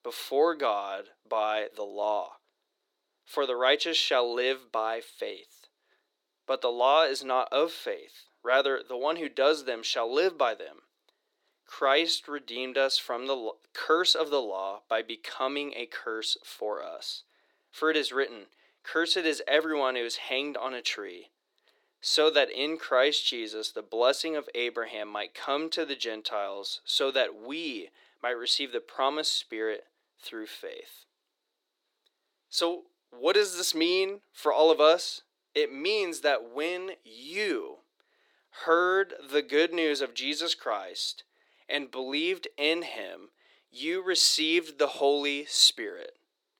before God by the law. For the righteous shall live by faith. But the law is not of faith. Rather, the one who does them shall live by them. Christ redeemed us from the curse of the law by becoming a curse for us. For it is written, Cursed is everyone who is hanged on a tree, so that in Christ Jesus the blessing of Abraham might come to the Gentiles, so that we might receive the promised Spirit through faith. So, what does this mean for all of us? It means that when you heard the good news of Jesus Christ and believed in him, you received the Holy Spirit